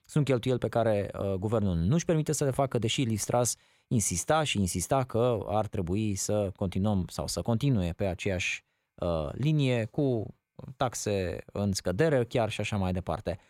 sunt cheltuieli pe care guvernul nu-și permite să le facă, deși Listras insista și insista că ar trebui să continuăm sau să continue pe aceeași linie cu taxe în scădere, chiar și așa mai departe.